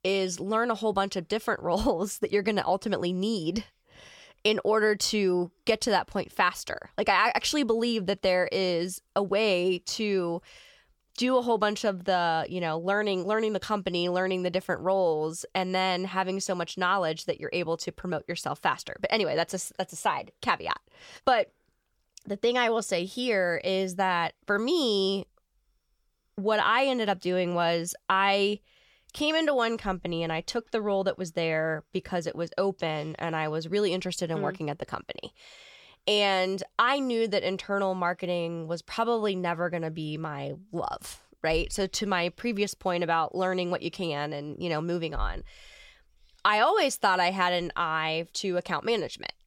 is learn a whole bunch of different roles that you're going to ultimately need in order to get to that point faster like i actually believe that there is a way to do a whole bunch of the, you know, learning learning the company, learning the different roles and then having so much knowledge that you're able to promote yourself faster. But anyway, that's a that's a side caveat. But the thing I will say here is that for me what I ended up doing was I came into one company and I took the role that was there because it was open and I was really interested in mm-hmm. working at the company. And I knew that internal marketing was probably never going to be my love, right? So, to my previous point about learning what you can and, you know, moving on, I always thought I had an eye to account management